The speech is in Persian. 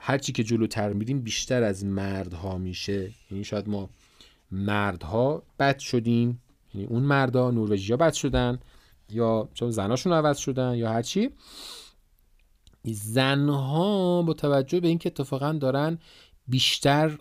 هر چی که جلوتر میریم بیشتر از مردها میشه یعنی شاید ما مردها بد شدیم یعنی اون مردها نروژیا بد شدن یا چون زناشون عوض شدن یا هر چی زنها با توجه به اینکه اتفاقا دارن بیشتر